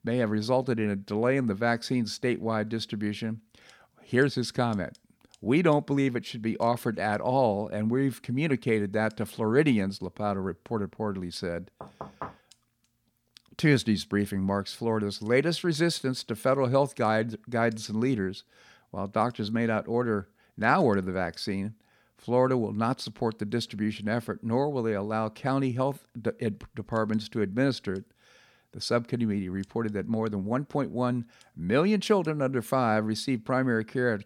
may have resulted in a delay in the vaccine's statewide distribution. Here's his comment. We don't believe it should be offered at all, and we've communicated that to Floridians, lapata reported poorly said. Tuesday's briefing marks Florida's latest resistance to federal health guides, guidance and leaders. While doctors may not order now order the vaccine, Florida will not support the distribution effort, nor will they allow county health de- ed- departments to administer it. The subcommittee reported that more than 1.1 million children under 5 received primary care at